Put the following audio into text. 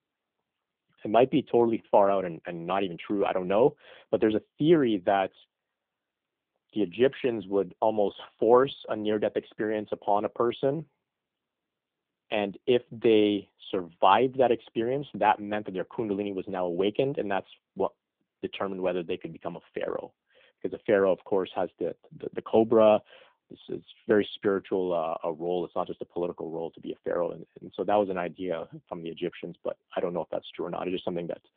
it might be totally far out and, and not even true. I don't know, but there's a theory that the Egyptians would almost force a near-death experience upon a person, and if they survived that experience, that meant that their kundalini was now awakened, and that's what determined whether they could become a pharaoh. Because a pharaoh, of course, has the the, the cobra this is very spiritual uh, a role it's not just a political role to be a pharaoh and, and so that was an idea from the egyptians but i don't know if that's true or not it's just something that